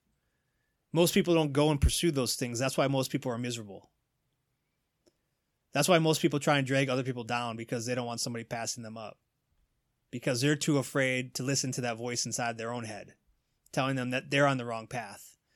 Most people don't go and pursue those things. That's why most people are miserable. That's why most people try and drag other people down because they don't want somebody passing them up, because they're too afraid to listen to that voice inside their own head telling them that they're on the wrong path,